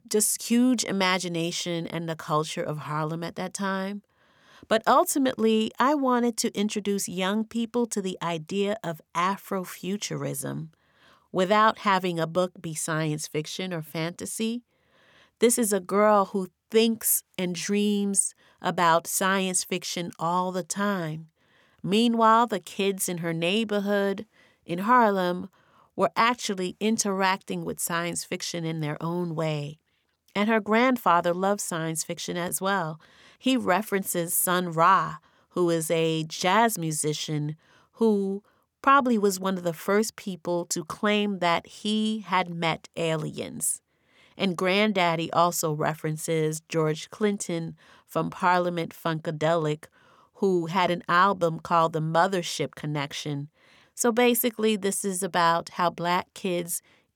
just huge imagination and the culture of Harlem at that time. But ultimately, I wanted to introduce young people to the idea of afrofuturism. Without having a book be science fiction or fantasy, this is a girl who thinks and dreams about science fiction all the time. Meanwhile, the kids in her neighborhood in Harlem were actually interacting with science fiction in their own way. And her grandfather loves science fiction as well. He references Sun Ra, who is a jazz musician who. Probably was one of the first people to claim that he had met aliens. And Granddaddy also references George Clinton from Parliament Funkadelic, who had an album called The Mothership Connection. So basically, this is about how black kids